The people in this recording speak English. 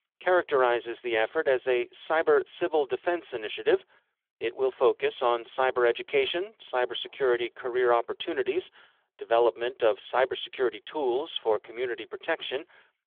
characterizes the effort as a cyber civil defense initiative. It will focus on cyber education, cybersecurity career opportunities, development of cybersecurity tools for community protection